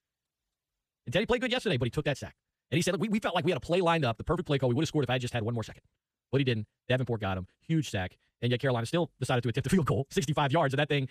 And Teddy played good yesterday, but he took that sack. And he said, look, we, we felt like we had a play lined up, the perfect play call. We would have scored if I had just had one more second. But he didn't. Davenport got him huge sack, and yet Carolina still decided to attempt a field goal 65 yards, and that thing